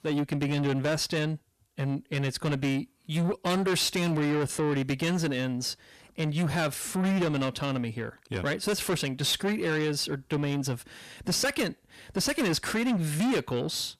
that you can begin to invest in and, and it's going to be you understand where your authority begins and ends and you have freedom and autonomy here. Yeah. Right? So that's the first thing, discrete areas or domains of. The second, the second is creating vehicles